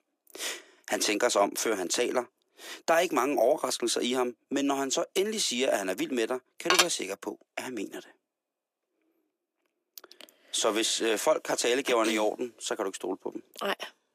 Han tænker sig om, før han taler. Der er ikke mange overraskelser i ham, men når han så endelig siger, at han er vild med dig, kan du være sikker på, at han mener det. Så hvis øh, folk har talegiverne i orden, så kan du ikke stole på dem. Nej,